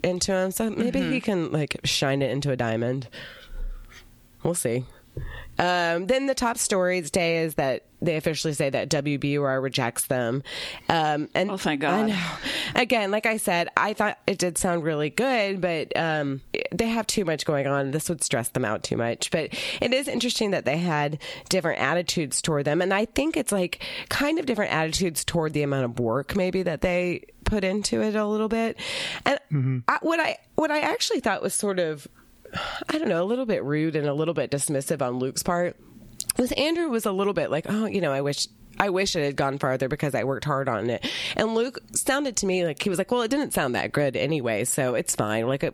into them. So maybe mm-hmm. he can like shine it into a diamond. We'll see. Um Then the top stories day is that they officially say that WBUR rejects them. Um and oh thank God and, uh, again like I said I thought it did sound really good but um they have too much going on this would stress them out too much but it is interesting that they had different attitudes toward them and I think it's like kind of different attitudes toward the amount of work maybe that they put into it a little bit and mm-hmm. I, what I what I actually thought was sort of I don't know a little bit rude and a little bit dismissive on Luke's part was Andrew was a little bit like oh you know I wish. I wish it had gone farther because I worked hard on it. And Luke sounded to me like he was like, well, it didn't sound that good anyway. So it's fine. Like